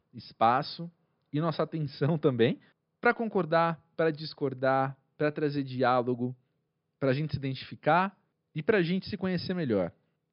espaço e nossa atenção também, para concordar, para discordar para trazer diálogo, para a gente se identificar e para a gente se conhecer melhor.